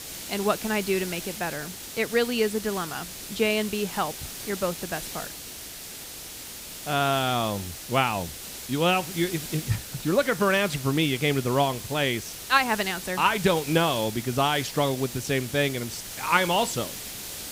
And what can I do to make it better? It really is a dilemma. J and B, help. You're both the best part. Um, wow. you well if if, if if you're looking for an answer for me, you came to the wrong place. I have an answer. I don't know because I struggle with the same thing and I'm st- I'm also